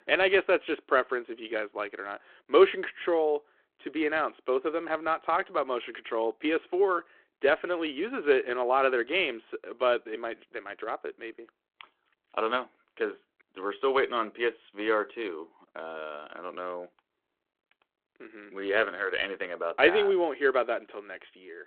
And I guess that's just preference if you guys like it or not. Motion control to be announced. Both of them have not talked about motion control. PS4 definitely uses it in a lot of their games, but they might they might drop it maybe. I don't know. Cause we're still waiting on PSVR two. Uh I don't know. Mm-hmm. We haven't heard anything about that. I think we won't hear about that until next year,